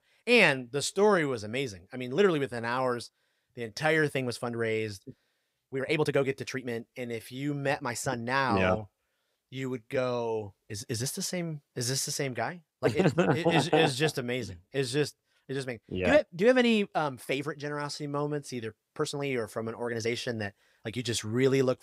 and the story was amazing i mean literally within hours the entire thing was fundraised we were able to go get the treatment and if you met my son now yeah. you would go is is this the same is this the same guy like it, it, it is, it's just amazing it's just it's just me. Yeah. Do you have, do you have any um, favorite generosity moments, either personally or from an organization that, like, you just really look